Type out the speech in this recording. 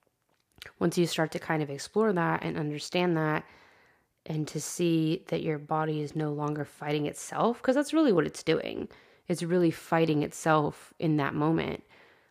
once you start to kind of explore that and understand that, and to see that your body is no longer fighting itself, because that's really what it's doing, it's really fighting itself in that moment